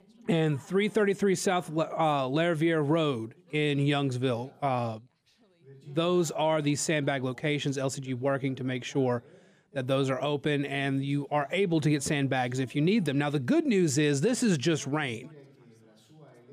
south Lervier La- uh, road in youngsville uh, those are the sandbag locations lcg working to make sure that those are open and you are able to get sandbags if you need them. Now, the good news is this is just rain.